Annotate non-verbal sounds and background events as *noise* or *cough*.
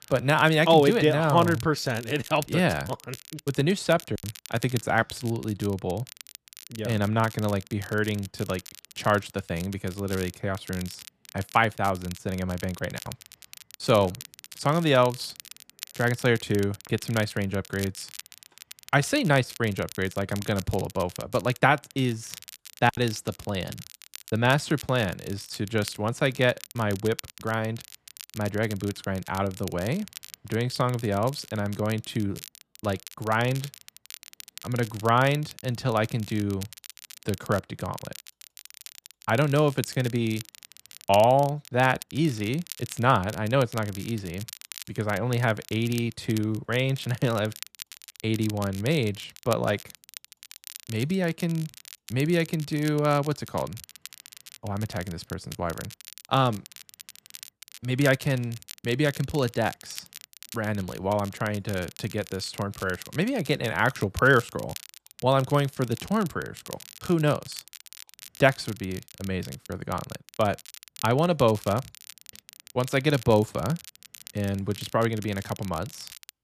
But now, I mean, I can oh, do it one hundred percent. It helped, yeah. A ton. *laughs* With the new Scepter, I think it's absolutely doable. Yeah, and I'm not gonna like be hurting to like charge the thing because literally Chaos Runes i have 5000 sitting in my bank right now so song of the elves dragon slayer 2 get some nice range upgrades i say nice range upgrades like i'm gonna pull a bofa but like that is that is the plan the master plan is to just once i get my whip grind my dragon boots grind out of the way I'm doing song of the elves and i'm going to like grind i'm gonna grind until i can do the corrupted gauntlet i don't know if it's gonna be all that easy? It's not. I know it's not going to be easy because I only have 82 range and I have 81 mage. But like, maybe I can, maybe I can do uh what's it called? Oh, I'm attacking this person's wyvern. Um, maybe I can, maybe I can pull a dex randomly while I'm trying to to get this torn prayer scroll. Maybe I get an actual prayer scroll while I'm going for the torn prayer scroll. Who knows? Dex would be amazing for the gauntlet, but. I want a bofa. Once I get a bofa, and which is probably going to be in a couple months,